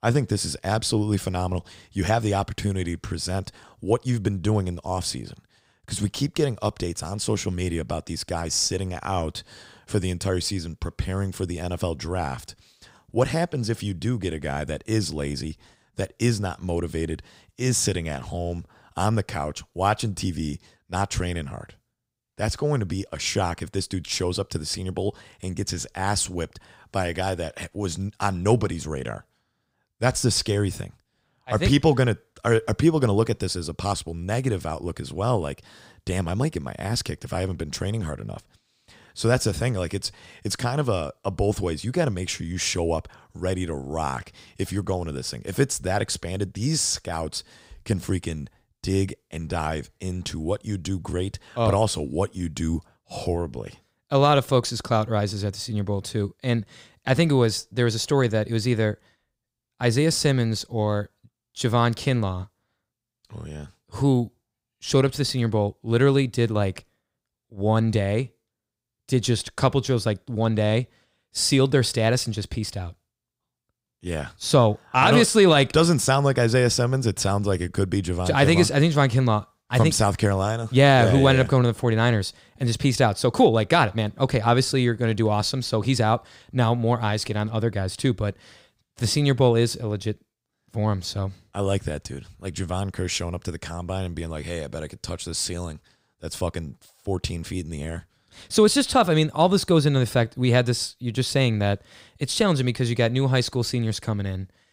I think this is absolutely phenomenal. You have the opportunity to present what you've been doing in the offseason. Because we keep getting updates on social media about these guys sitting out for the entire season preparing for the NFL draft. What happens if you do get a guy that is lazy, that is not motivated, is sitting at home on the couch watching TV, not training hard? That's going to be a shock if this dude shows up to the senior bowl and gets his ass whipped by a guy that was on nobody's radar. That's the scary thing. Are think- people going to are, are people going to look at this as a possible negative outlook as well? Like, damn, I might get my ass kicked if I haven't been training hard enough. So that's the thing. Like it's it's kind of a a both ways. You got to make sure you show up ready to rock if you're going to this thing. If it's that expanded, these scouts can freaking dig and dive into what you do great, oh. but also what you do horribly. A lot of folks' clout rises at the Senior Bowl too, and I think it was there was a story that it was either Isaiah Simmons or Javon Kinlaw. Oh yeah, who showed up to the Senior Bowl? Literally did like one day. Did just a couple drills like one day, sealed their status and just peaced out. Yeah. So obviously like it doesn't sound like Isaiah Simmons. It sounds like it could be Javon I think Kinlaw. it's I think Javon Kinlaw I from think, South Carolina. Yeah, yeah who yeah. ended up going to the 49ers and just peaced out. So cool, like got it, man. Okay, obviously you're gonna do awesome. So he's out. Now more eyes get on other guys too. But the senior bowl is illegit for him. So I like that, dude. Like Javon Kirk showing up to the combine and being like, Hey, I bet I could touch this ceiling that's fucking fourteen feet in the air. So it's just tough. I mean, all this goes into the fact we had this, you're just saying that it's challenging because you got new high school seniors coming in.